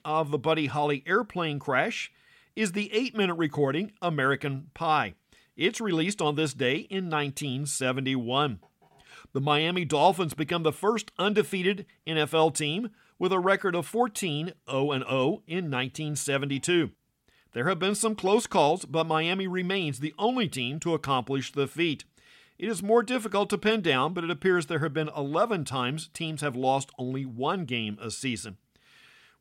of the Buddy Holly airplane crash is the eight minute recording American Pie. It's released on this day in 1971. The Miami Dolphins become the first undefeated NFL team with a record of 14 0 0 in 1972. There have been some close calls, but Miami remains the only team to accomplish the feat. It is more difficult to pin down, but it appears there have been 11 times teams have lost only one game a season.